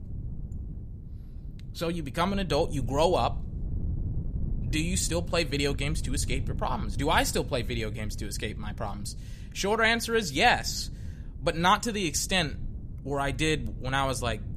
so you become an adult you grow up do you still play video games to escape your problems? Do I still play video games to escape my problems? Short answer is yes, but not to the extent where I did when I was like